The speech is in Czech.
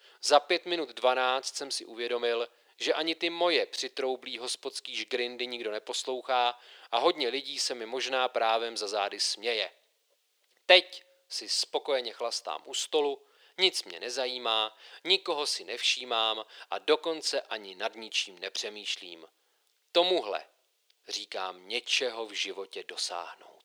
Za pět minut dvanáct jsem si uvědomil, že ani ty moje přitroublí hospodský žgrindy nikdo neposlouchá, a hodně lidí se mi možná právem za zády směje. Teď si spokojeně chlastám u stolu, nic mě nezajímá, nikoho si nevšímám, a dokonce ani nad ničím nepřemýšlím. Tomuhle říkám něčeho v životě